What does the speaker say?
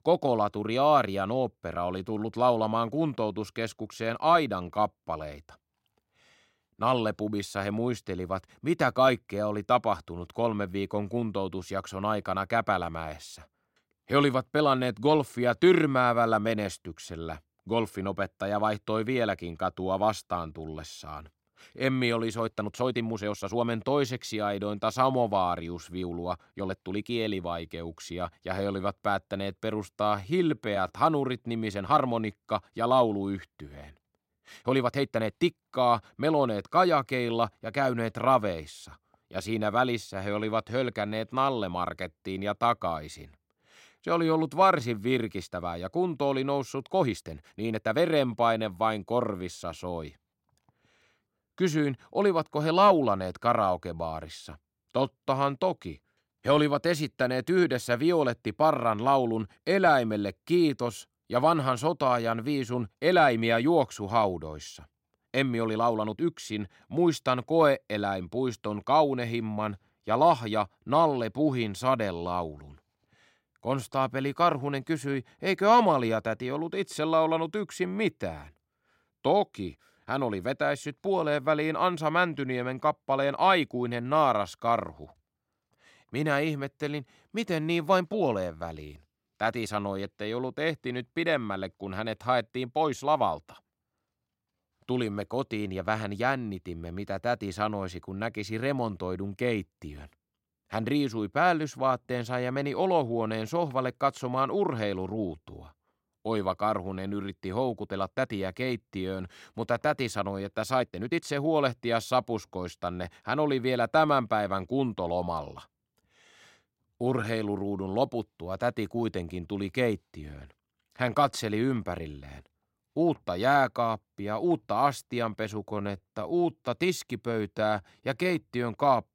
Kokolaturi Aarian opera oli tullut laulamaan kuntoutuskeskukseen aidan kappaleita. Nallepubissa he muistelivat, mitä kaikkea oli tapahtunut kolmen viikon kuntoutusjakson aikana Käpälämäessä. He olivat pelanneet golfia tyrmäävällä menestyksellä. Golfin opettaja vaihtoi vieläkin katua vastaan tullessaan. Emmi oli soittanut soitinmuseossa Suomen toiseksi aidointa samovaariusviulua, jolle tuli kielivaikeuksia, ja he olivat päättäneet perustaa hilpeät hanurit-nimisen harmonikka- ja lauluyhtyeen. He olivat heittäneet tikkaa, meloneet kajakeilla ja käyneet raveissa. Ja siinä välissä he olivat hölkänneet nallemarkettiin ja takaisin. Se oli ollut varsin virkistävää ja kunto oli noussut kohisten niin, että verenpaine vain korvissa soi. Kysyin, olivatko he laulaneet karaokebaarissa. Tottahan toki. He olivat esittäneet yhdessä violetti parran laulun eläimelle kiitos ja vanhan sotaajan viisun eläimiä juoksuhaudoissa. Emmi oli laulanut yksin muistan koeeläinpuiston kaunehimman ja lahja Nalle Puhin sadellaulun. Konstaapeli Karhunen kysyi, eikö Amalia täti ollut itse laulanut yksin mitään. Toki hän oli vetäissyt puoleen väliin Ansa Mäntyniemen kappaleen aikuinen naaras karhu. Minä ihmettelin, miten niin vain puoleen väliin. Täti sanoi, että ei ollut ehtinyt pidemmälle, kun hänet haettiin pois lavalta. Tulimme kotiin ja vähän jännitimme, mitä täti sanoisi, kun näkisi remontoidun keittiön. Hän riisui päällysvaatteensa ja meni olohuoneen sohvalle katsomaan urheiluruutua. Oiva Karhunen yritti houkutella tätiä keittiöön, mutta täti sanoi, että saitte nyt itse huolehtia sapuskoistanne. Hän oli vielä tämän päivän kuntolomalla. Urheiluruudun loputtua täti kuitenkin tuli keittiöön. Hän katseli ympärilleen. Uutta jääkaappia, uutta astianpesukonetta, uutta tiskipöytää ja keittiön